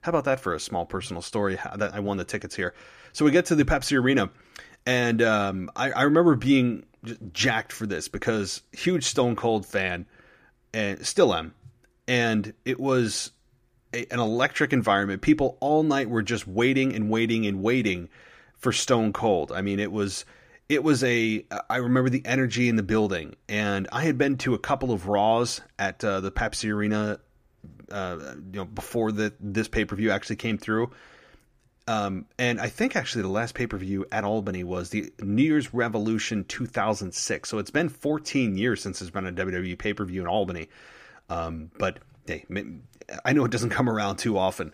how about that for a small personal story that I won the tickets here? So we get to the Pepsi Arena, and um, I, I remember being jacked for this because huge Stone Cold fan and still am and it was a, an electric environment people all night were just waiting and waiting and waiting for Stone Cold I mean it was it was a I remember the energy in the building and I had been to a couple of Raws at uh, the Pepsi Arena uh, you know before that this pay-per-view actually came through um, and I think actually the last pay per view at Albany was the New Year's Revolution 2006. So it's been 14 years since there's been a WWE pay per view in Albany. Um, but hey, I know it doesn't come around too often.